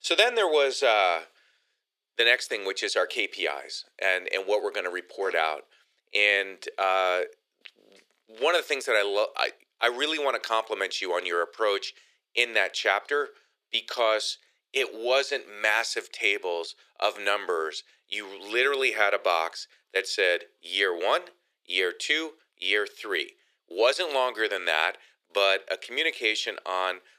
So then there was uh, the next thing, which is our kpis and and what we're going to report mm-hmm. out. And uh, one of the things that I love I, I really want to compliment you on your approach. In that chapter, because it wasn't massive tables of numbers. You literally had a box that said year one, year two, year three. Wasn't longer than that, but a communication on